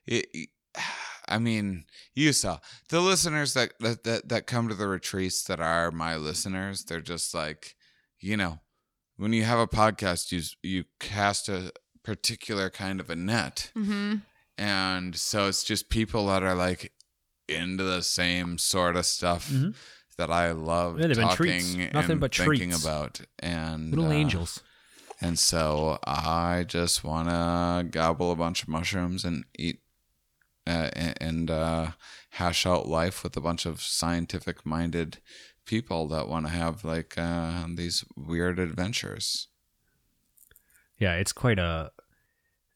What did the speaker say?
it, I mean, you saw the listeners that, that that that come to the retreats that are my listeners. They're just like, you know, when you have a podcast, you you cast a particular kind of a net, mm-hmm. and so it's just people that are like. Into the same sort of stuff mm-hmm. that I love yeah, talking and Nothing but thinking treats. about, and little uh, angels. And so I just want to gobble a bunch of mushrooms and eat uh, and uh, hash out life with a bunch of scientific-minded people that want to have like uh, these weird adventures. Yeah, it's quite a